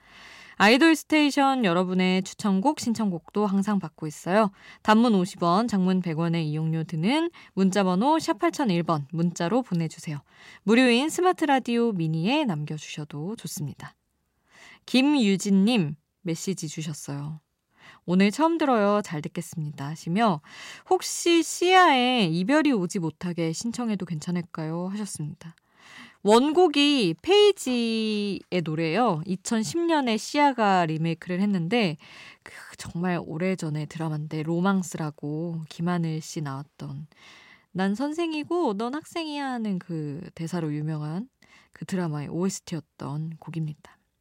아이돌 스테이션 여러분의 추천곡, 신청곡도 항상 받고 있어요. 단문 50원, 장문 100원의 이용료 드는 문자번호 샵 8001번 문자로 보내주세요. 무료인 스마트라디오 미니에 남겨주셔도 좋습니다. 김유진님, 메시지 주셨어요. 오늘 처음 들어요. 잘 듣겠습니다. 하시며, 혹시 씨야에 이별이 오지 못하게 신청해도 괜찮을까요? 하셨습니다. 원곡이 페이지의 노래예요. 2010년에 씨아가 리메이크를 했는데, 그, 정말 오래전에 드라마인데, 로망스라고 김하늘 씨 나왔던 난 선생이고, 넌 학생이야. 하는 그 대사로 유명한 그 드라마의 OST였던 곡입니다.